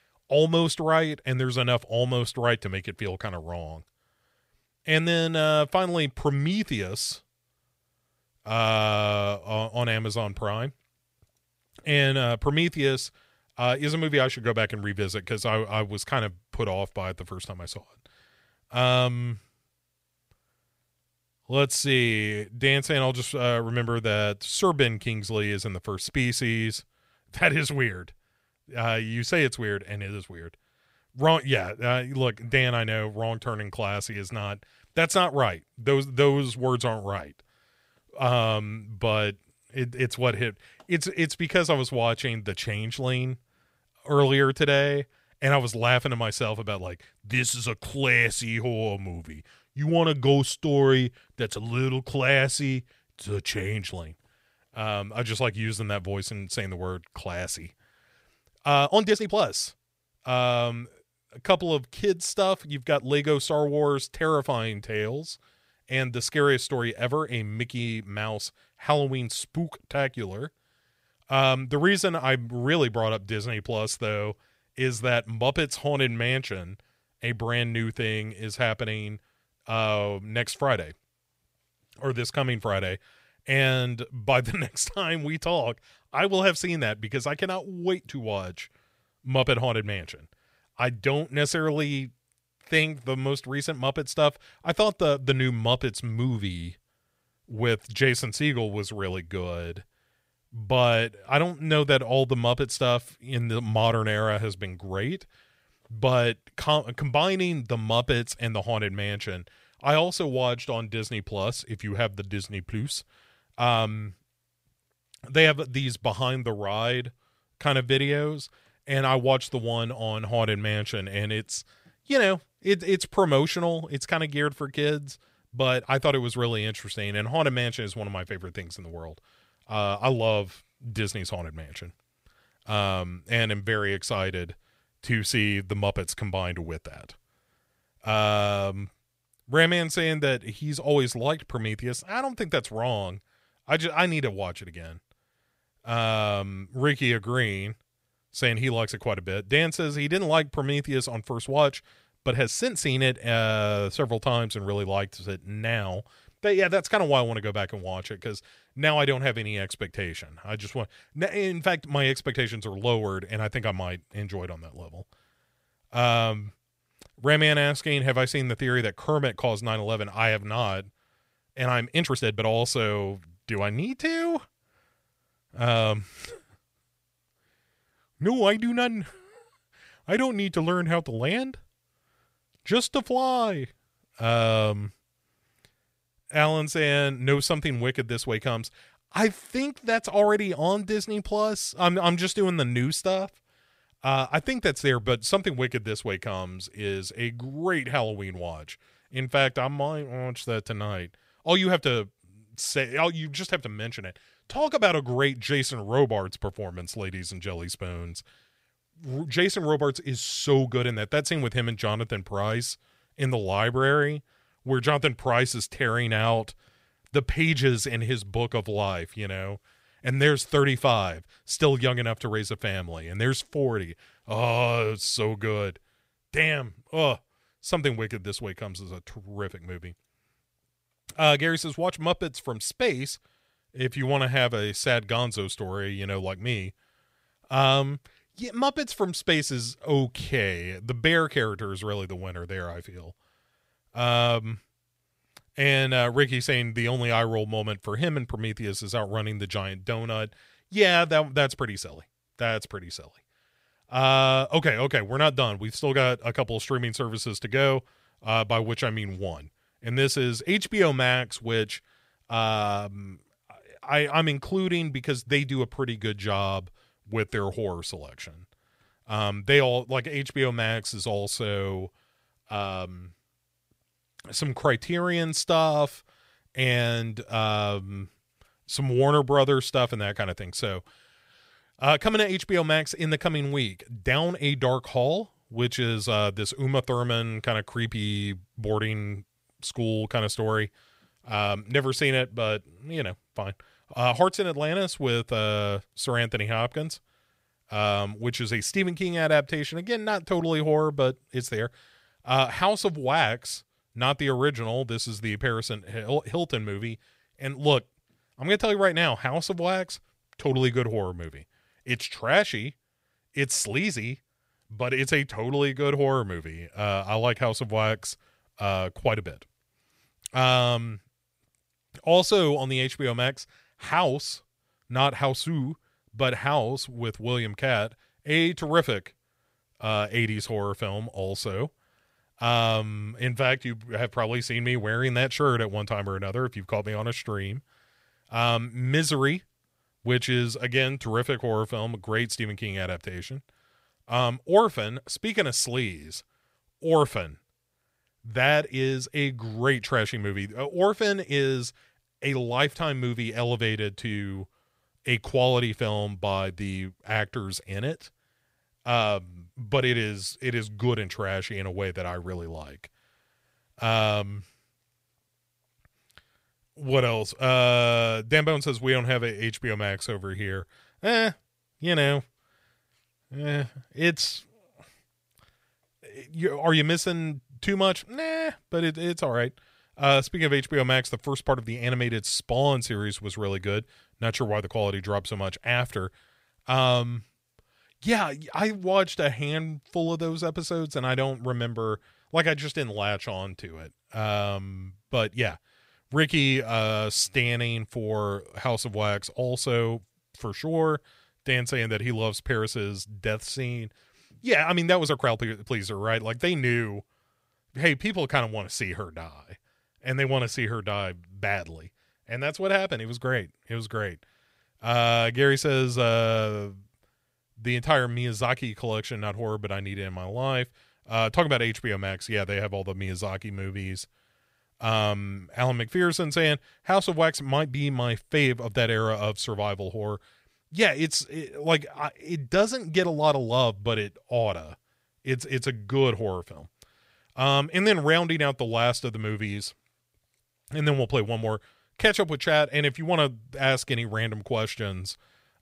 Almost right, and there's enough almost right to make it feel kind of wrong. And then uh, finally, Prometheus uh, on Amazon Prime. And uh, Prometheus uh, is a movie I should go back and revisit because I, I was kind of put off by it the first time I saw it. Um, let's see. Dan saying, I'll just uh, remember that Sir Ben Kingsley is in the first species. That is weird. Uh You say it's weird, and it is weird. Wrong, yeah. uh Look, Dan, I know wrong turning classy is not. That's not right. Those those words aren't right. Um, but it it's what hit. It's it's because I was watching The Changeling earlier today, and I was laughing to myself about like this is a classy horror movie. You want a ghost story that's a little classy? It's The Changeling. Um, I just like using that voice and saying the word classy. Uh, on Disney Plus, um, a couple of kids stuff. You've got Lego Star Wars, Terrifying Tales, and the Scariest Story Ever. A Mickey Mouse Halloween Spooktacular. Um, the reason I really brought up Disney Plus though is that Muppets Haunted Mansion, a brand new thing, is happening uh next Friday, or this coming Friday, and by the next time we talk. I will have seen that because I cannot wait to watch Muppet haunted mansion. I don't necessarily think the most recent Muppet stuff. I thought the, the new Muppets movie with Jason Siegel was really good, but I don't know that all the Muppet stuff in the modern era has been great, but com- combining the Muppets and the haunted mansion. I also watched on Disney plus if you have the Disney plus, um, they have these behind the ride kind of videos, and I watched the one on Haunted Mansion and it's you know it it's promotional, it's kind of geared for kids, but I thought it was really interesting and Haunted Mansion is one of my favorite things in the world. Uh, I love Disney's Haunted Mansion um and I'm very excited to see the Muppets combined with that um Ramman saying that he's always liked Prometheus I don't think that's wrong I just I need to watch it again. Um, Ricky agreeing, saying he likes it quite a bit. Dan says he didn't like Prometheus on first watch, but has since seen it uh several times and really likes it. Now, but yeah, that's kind of why I want to go back and watch it because now I don't have any expectation. I just want. In fact, my expectations are lowered, and I think I might enjoy it on that level. Um, Raman asking, have I seen the theory that Kermit caused 9-11 I have not, and I'm interested, but also, do I need to? Um no, I do not I don't need to learn how to land. Just to fly. Um Alan's and no something wicked this way comes. I think that's already on Disney Plus. I'm I'm just doing the new stuff. Uh I think that's there, but something wicked this way comes is a great Halloween watch. In fact, I might watch that tonight. All you have to say, all you just have to mention it. Talk about a great Jason Robards performance, ladies and jelly spoons. R- Jason Robards is so good in that. That scene with him and Jonathan Price in the library, where Jonathan Price is tearing out the pages in his book of life, you know. And there's thirty five still young enough to raise a family, and there's forty. Oh, so good. Damn. Oh, something wicked this way comes as a terrific movie. Uh, Gary says, watch Muppets from Space. If you want to have a sad gonzo story, you know, like me, um, yeah, Muppets from Space is okay. The bear character is really the winner there, I feel. Um, and, uh, Ricky saying the only eye roll moment for him and Prometheus is outrunning the giant donut. Yeah, that that's pretty silly. That's pretty silly. Uh, okay, okay, we're not done. We've still got a couple of streaming services to go, uh, by which I mean one. And this is HBO Max, which, um, I, I'm including because they do a pretty good job with their horror selection um they all like HBO Max is also um some criterion stuff and um some Warner Brothers stuff and that kind of thing so uh coming to HBO Max in the coming week down a dark hall which is uh this uma Thurman kind of creepy boarding school kind of story. Um, never seen it but you know fine. Uh, Hearts in Atlantis with uh, Sir Anthony Hopkins, um, which is a Stephen King adaptation. Again, not totally horror, but it's there. Uh, House of Wax, not the original. This is the Paris Hilton movie. And look, I'm going to tell you right now House of Wax, totally good horror movie. It's trashy, it's sleazy, but it's a totally good horror movie. Uh, I like House of Wax uh, quite a bit. Um, also on the HBO Max. House, not House, but House with William Catt, a terrific uh, 80s horror film, also. Um, in fact, you have probably seen me wearing that shirt at one time or another if you've caught me on a stream. Um, Misery, which is, again, terrific horror film, a great Stephen King adaptation. Um, Orphan, speaking of sleaze, Orphan. That is a great trashy movie. Uh, Orphan is a lifetime movie elevated to a quality film by the actors in it. Um but it is it is good and trashy in a way that I really like. Um what else? Uh Dan Bone says we don't have a HBO Max over here. Eh you know eh it's you are you missing too much? Nah, but it it's all right. Uh, speaking of hbo max the first part of the animated spawn series was really good not sure why the quality dropped so much after um, yeah i watched a handful of those episodes and i don't remember like i just didn't latch on to it um, but yeah ricky uh, standing for house of wax also for sure dan saying that he loves paris's death scene yeah i mean that was our crowd pleaser right like they knew hey people kind of want to see her die and they want to see her die badly. And that's what happened. It was great. It was great. Uh, Gary says, uh the entire Miyazaki collection, not horror, but I need it in my life. Uh, talking about HBO Max, yeah, they have all the Miyazaki movies. Um, Alan McPherson saying House of Wax might be my fave of that era of survival horror. Yeah, it's it, like I, it doesn't get a lot of love, but it oughta. It's it's a good horror film. Um and then rounding out the last of the movies. And then we'll play one more catch up with chat. And if you want to ask any random questions,